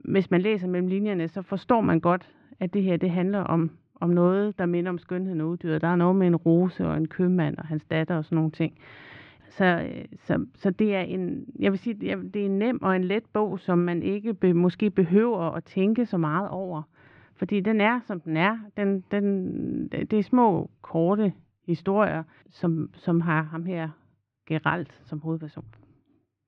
hvis man læser mellem linjerne, så forstår man godt, at det her det handler om, om, noget, der minder om skønheden og uddyret. Der er noget med en rose og en købmand og hans datter og sådan nogle ting. Så, så, så det, er en, jeg vil sige, det er en nem og en let bog, som man ikke be, måske behøver at tænke så meget over. Fordi den er, som den er. Den, den, det er små, korte historier, som, som, har ham her Geralt som hovedperson.